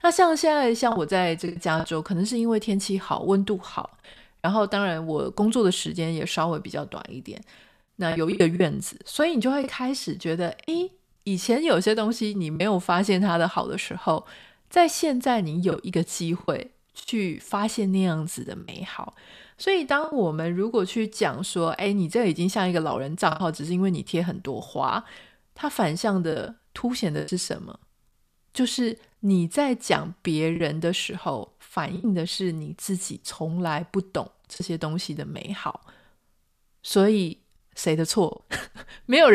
像现在，像我在这个加州，可能是因为天气好，温度好，然后当然我工作的时间也稍微比较短一点。那有一个院子，所以你就会开始觉得，哎。以前有些东西你没有发现它的好的时候，在现在你有一个机会去发现那样子的美好。所以，当我们如果去讲说，哎，你这已经像一个老人账号，只是因为你贴很多花，它反向的凸显的是什么？就是你在讲别人的时候，反映的是你自己从来不懂这些东西的美好。所以。谁的错？没有